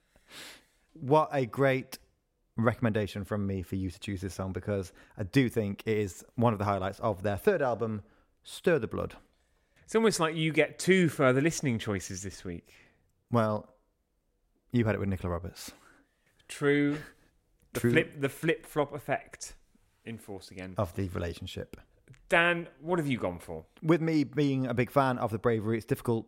what a great recommendation from me for you to choose this song because I do think it is one of the highlights of their third album, Stir the Blood. It's almost like you get two further listening choices this week. Well, you have had it with Nicola Roberts. True. The True. flip the flip flop effect in force again. Of the relationship. Dan, what have you gone for? With me being a big fan of the bravery, it's difficult